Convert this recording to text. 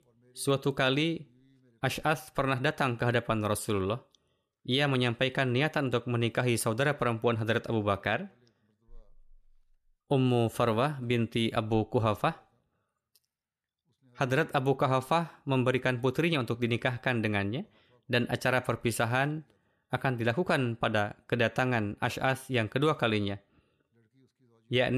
suatu kali Ash'ad pernah datang ke hadapan Rasulullah ia menyampaikan niatan untuk menikahi saudara perempuan Hadrat Abu Bakar Ummu Farwah binti Abu Kuhafah. Hadrat Abu Kuhafah memberikan putrinya untuk dinikahkan dengannya dan acara perpisahan akan dilakukan pada kedatangan Asy'as yang kedua kalinya.